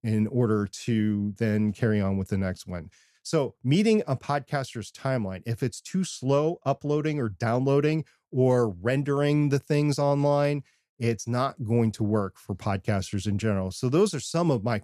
in order to then carry on with the next one. So, meeting a podcaster's timeline, if it's too slow uploading or downloading or rendering the things online, it's not going to work for podcasters in general so those are some of my